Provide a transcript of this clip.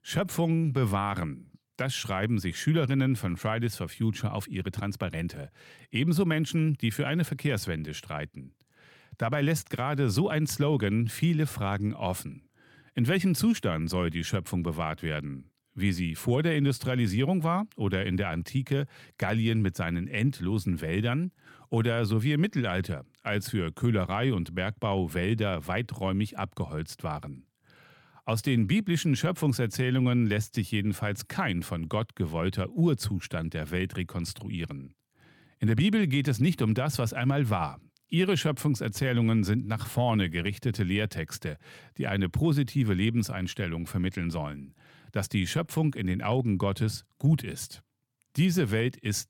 Schöpfung bewahren. Das schreiben sich Schülerinnen von Fridays for Future auf ihre Transparente. Ebenso Menschen, die für eine Verkehrswende streiten. Dabei lässt gerade so ein Slogan viele Fragen offen. In welchem Zustand soll die Schöpfung bewahrt werden? Wie sie vor der Industrialisierung war oder in der Antike, Gallien mit seinen endlosen Wäldern? Oder so wie im Mittelalter, als für Köhlerei und Bergbau Wälder weiträumig abgeholzt waren? Aus den biblischen Schöpfungserzählungen lässt sich jedenfalls kein von Gott gewollter Urzustand der Welt rekonstruieren. In der Bibel geht es nicht um das, was einmal war. Ihre Schöpfungserzählungen sind nach vorne gerichtete Lehrtexte, die eine positive Lebenseinstellung vermitteln sollen, dass die Schöpfung in den Augen Gottes gut ist. Diese Welt ist